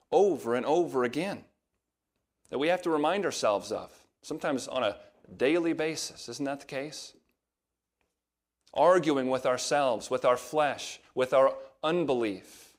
over and over again, that we have to remind ourselves of, sometimes on a daily basis. Isn't that the case? Arguing with ourselves, with our flesh, with our unbelief.